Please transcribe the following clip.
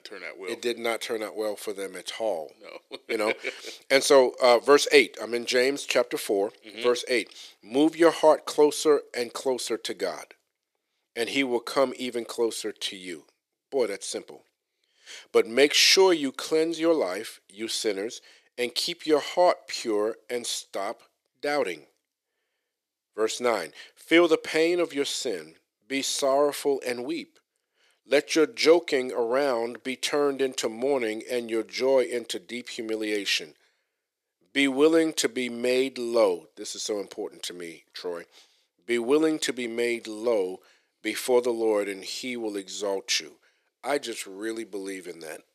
turn out well. It did not turn out well for them at all. No. You know? And so, uh, verse 8, I'm in James chapter 4, mm-hmm. verse 8. Move your heart closer and closer to God, and he will come even closer to you. Boy, that's simple. But make sure you cleanse your life, you sinners, and keep your heart pure and stop doubting. Verse 9: Feel the pain of your sin, be sorrowful and weep. Let your joking around be turned into mourning and your joy into deep humiliation. Be willing to be made low. This is so important to me, Troy. Be willing to be made low before the Lord, and he will exalt you. I just really believe in that.